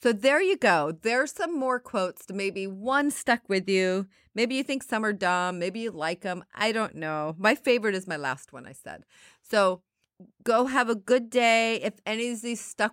So there you go. There's some more quotes to maybe one stuck with you. Maybe you think some are dumb, maybe you like them. I don't know. My favorite is my last one I said. So go have a good day if any of these